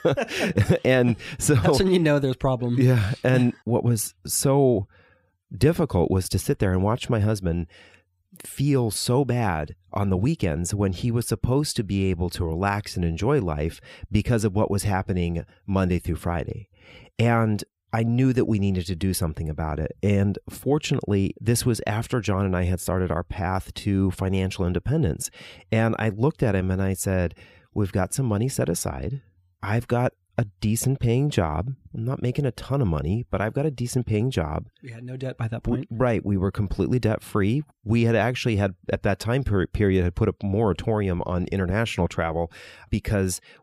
and so, That's when you know, there's problems. Yeah. And what was so difficult was to sit there and watch my husband. Feel so bad on the weekends when he was supposed to be able to relax and enjoy life because of what was happening Monday through Friday. And I knew that we needed to do something about it. And fortunately, this was after John and I had started our path to financial independence. And I looked at him and I said, We've got some money set aside. I've got a decent paying job. I'm not making a ton of money, but I've got a decent paying job. We had no debt by that point. We, right, we were completely debt free. We had actually had at that time per- period had put a moratorium on international travel because